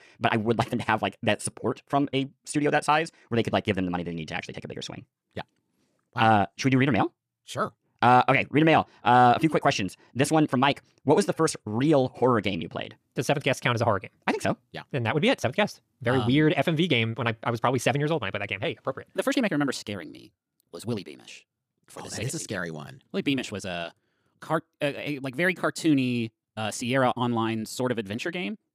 but I would like them to have like that support from a studio that size, where they could like give them the money they need to actually take a bigger swing. Yeah. Wow. Uh, should we do reader mail? Sure. Uh, okay. Reader mail. Uh, a few quick questions. This one from Mike. What was the first real horror game you played? Does Seventh Guest count as a horror game? I think so. Yeah, then that would be it. Seventh Guest, very um, weird FMV game. When I, I was probably seven years old when I played that game. Hey, appropriate. The first game I can remember scaring me was Willie Beamish. For oh, the that Sega is a CD. scary one. Willie Beamish was a cart a, a, a like very cartoony uh, Sierra Online sort of adventure game.